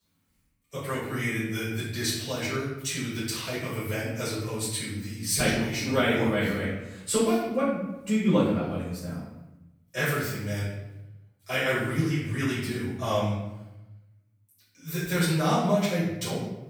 the the displeasure to the type of event as opposed to the situation. Type. Right, of work. right, right. So, what what do you like about weddings now? Everything, man. I, I really, really do. Um, th- there's not much I don't